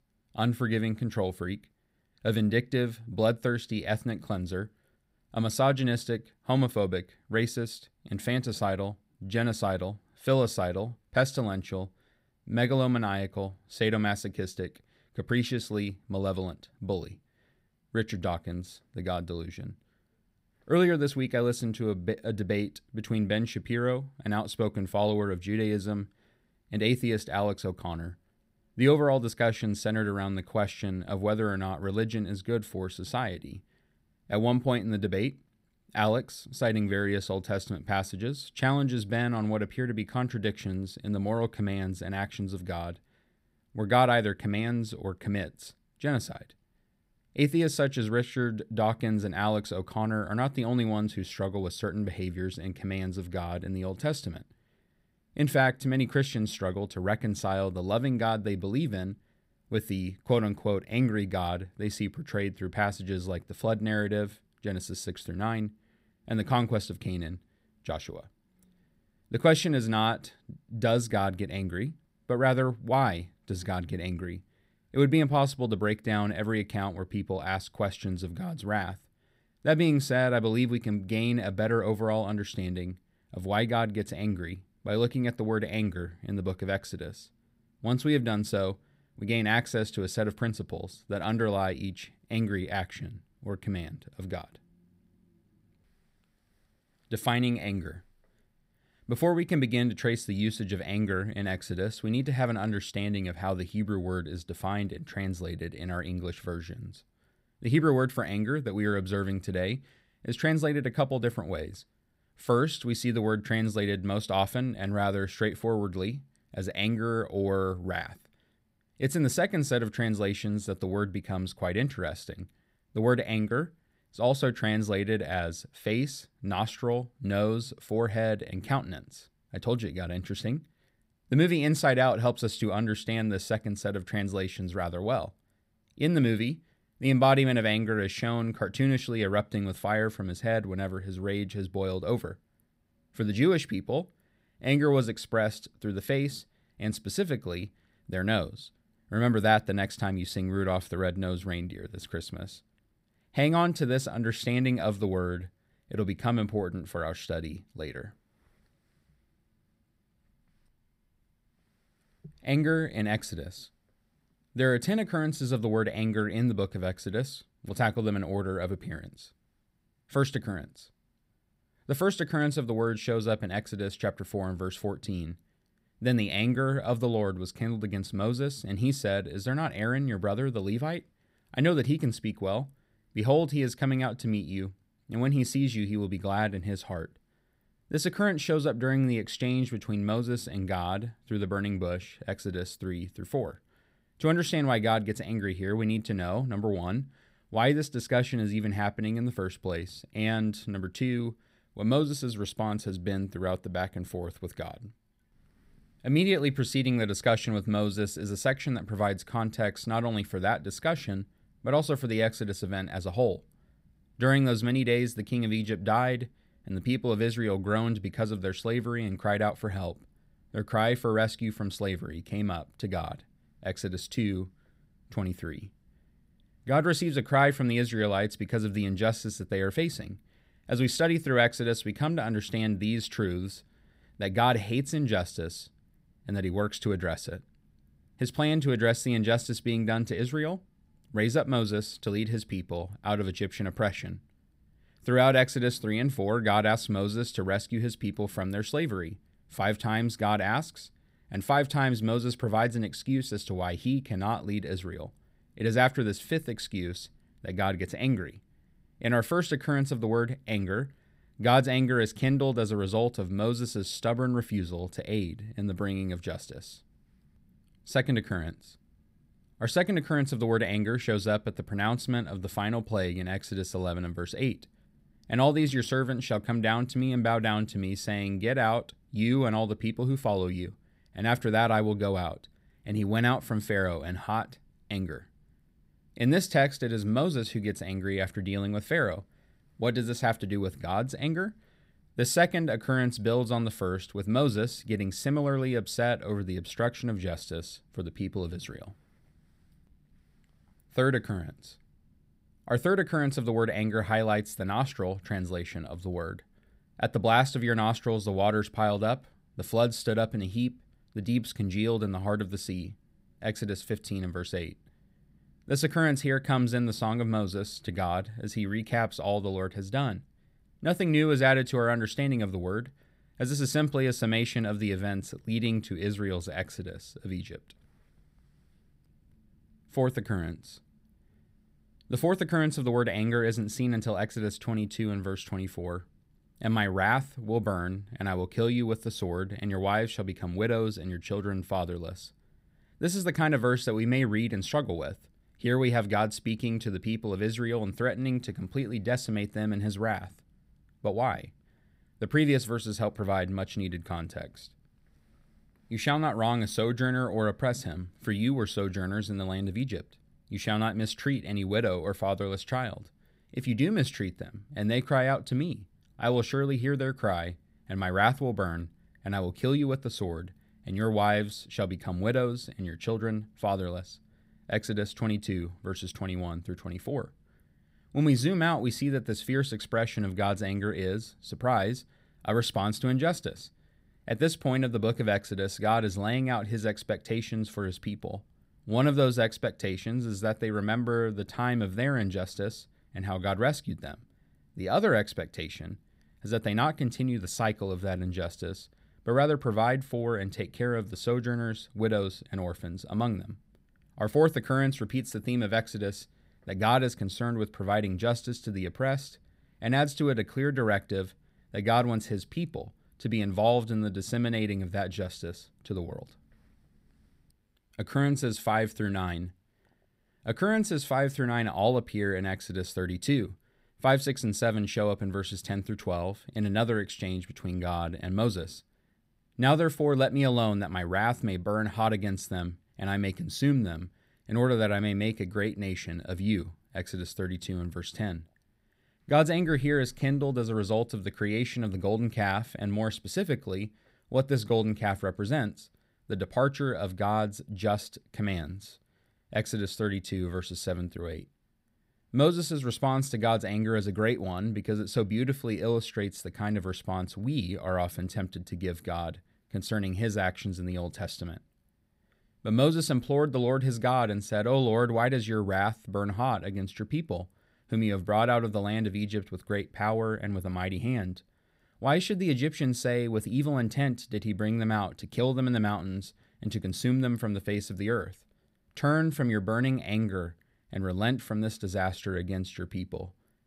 unforgiving control freak, a vindictive, bloodthirsty ethnic cleanser, a misogynistic, homophobic, racist, infanticidal, genocidal, philicidal, pestilential, megalomaniacal, sadomasochistic, capriciously malevolent bully. Richard Dawkins, The God Delusion. Earlier this week, I listened to a, bit, a debate between Ben Shapiro, an outspoken follower of Judaism, and atheist Alex O'Connor. The overall discussion centered around the question of whether or not religion is good for society. At one point in the debate, Alex, citing various Old Testament passages, challenges Ben on what appear to be contradictions in the moral commands and actions of God, where God either commands or commits genocide. Atheists such as Richard Dawkins and Alex O'Connor are not the only ones who struggle with certain behaviors and commands of God in the Old Testament. In fact, many Christians struggle to reconcile the loving God they believe in with the quote unquote angry God they see portrayed through passages like the flood narrative, Genesis 6 through 9, and the conquest of Canaan, Joshua. The question is not, does God get angry? But rather, why does God get angry? It would be impossible to break down every account where people ask questions of God's wrath. That being said, I believe we can gain a better overall understanding of why God gets angry by looking at the word anger in the book of Exodus. Once we have done so, we gain access to a set of principles that underlie each angry action or command of God. Defining anger. Before we can begin to trace the usage of anger in Exodus, we need to have an understanding of how the Hebrew word is defined and translated in our English versions. The Hebrew word for anger that we are observing today is translated a couple different ways. First, we see the word translated most often and rather straightforwardly as anger or wrath. It's in the second set of translations that the word becomes quite interesting. The word anger. It's also translated as face, nostril, nose, forehead, and countenance. I told you it got interesting. The movie Inside Out helps us to understand this second set of translations rather well. In the movie, the embodiment of anger is shown cartoonishly erupting with fire from his head whenever his rage has boiled over. For the Jewish people, anger was expressed through the face, and specifically, their nose. Remember that the next time you sing Rudolph the Red-Nosed Reindeer this Christmas. Hang on to this understanding of the word. It'll become important for our study later. Anger in Exodus. There are 10 occurrences of the word anger in the book of Exodus. We'll tackle them in order of appearance. First occurrence The first occurrence of the word shows up in Exodus chapter 4 and verse 14. Then the anger of the Lord was kindled against Moses, and he said, Is there not Aaron, your brother, the Levite? I know that he can speak well behold he is coming out to meet you and when he sees you he will be glad in his heart this occurrence shows up during the exchange between moses and god through the burning bush exodus 3 through 4. to understand why god gets angry here we need to know number one why this discussion is even happening in the first place and number two what moses' response has been throughout the back and forth with god immediately preceding the discussion with moses is a section that provides context not only for that discussion. But also for the Exodus event as a whole. During those many days, the king of Egypt died, and the people of Israel groaned because of their slavery and cried out for help. Their cry for rescue from slavery came up to God. Exodus 2 23. God receives a cry from the Israelites because of the injustice that they are facing. As we study through Exodus, we come to understand these truths that God hates injustice and that He works to address it. His plan to address the injustice being done to Israel. Raise up Moses to lead his people out of Egyptian oppression. Throughout Exodus 3 and 4, God asks Moses to rescue his people from their slavery. Five times God asks, and five times Moses provides an excuse as to why he cannot lead Israel. It is after this fifth excuse that God gets angry. In our first occurrence of the word anger, God's anger is kindled as a result of Moses' stubborn refusal to aid in the bringing of justice. Second occurrence. Our second occurrence of the word anger shows up at the pronouncement of the final plague in Exodus 11 and verse 8. And all these your servants shall come down to me and bow down to me, saying, Get out, you and all the people who follow you, and after that I will go out. And he went out from Pharaoh in hot anger. In this text, it is Moses who gets angry after dealing with Pharaoh. What does this have to do with God's anger? The second occurrence builds on the first, with Moses getting similarly upset over the obstruction of justice for the people of Israel. Third occurrence. Our third occurrence of the word anger highlights the nostril translation of the word. At the blast of your nostrils, the waters piled up, the floods stood up in a heap, the deeps congealed in the heart of the sea. Exodus 15 and verse 8. This occurrence here comes in the song of Moses to God as he recaps all the Lord has done. Nothing new is added to our understanding of the word, as this is simply a summation of the events leading to Israel's exodus of Egypt. Fourth occurrence. The fourth occurrence of the word anger isn't seen until Exodus 22 and verse 24. And my wrath will burn, and I will kill you with the sword, and your wives shall become widows, and your children fatherless. This is the kind of verse that we may read and struggle with. Here we have God speaking to the people of Israel and threatening to completely decimate them in his wrath. But why? The previous verses help provide much needed context. You shall not wrong a sojourner or oppress him, for you were sojourners in the land of Egypt. You shall not mistreat any widow or fatherless child. If you do mistreat them, and they cry out to me, I will surely hear their cry, and my wrath will burn, and I will kill you with the sword, and your wives shall become widows, and your children fatherless. Exodus 22, verses 21 through 24. When we zoom out, we see that this fierce expression of God's anger is, surprise, a response to injustice. At this point of the book of Exodus, God is laying out his expectations for his people. One of those expectations is that they remember the time of their injustice and how God rescued them. The other expectation is that they not continue the cycle of that injustice, but rather provide for and take care of the sojourners, widows, and orphans among them. Our fourth occurrence repeats the theme of Exodus that God is concerned with providing justice to the oppressed and adds to it a clear directive that God wants his people to be involved in the disseminating of that justice to the world occurrences 5 through 9 occurrences 5 through 9 all appear in exodus 32 5 6 and 7 show up in verses 10 through 12 in another exchange between god and moses. now therefore let me alone that my wrath may burn hot against them and i may consume them in order that i may make a great nation of you exodus 32 and verse 10 god's anger here is kindled as a result of the creation of the golden calf and more specifically what this golden calf represents. The departure of God's just commands. Exodus 32, verses 7 through 8. Moses' response to God's anger is a great one because it so beautifully illustrates the kind of response we are often tempted to give God concerning his actions in the Old Testament. But Moses implored the Lord his God and said, O Lord, why does your wrath burn hot against your people, whom you have brought out of the land of Egypt with great power and with a mighty hand? Why should the Egyptians say, "With evil intent did he bring them out to kill them in the mountains and to consume them from the face of the earth"? Turn from your burning anger and relent from this disaster against your people.